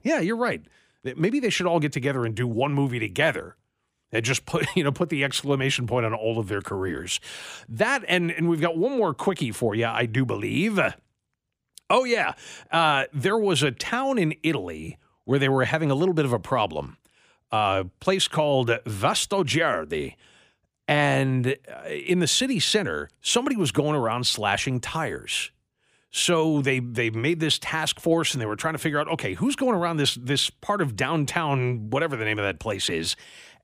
yeah you're right maybe they should all get together and do one movie together and just put you know put the exclamation point on all of their careers that and and we've got one more quickie for you I do believe oh yeah uh, there was a town in Italy where they were having a little bit of a problem a uh, place called Vasto Giardi and in the city center somebody was going around slashing tires so they they made this task force and they were trying to figure out okay who's going around this this part of downtown whatever the name of that place is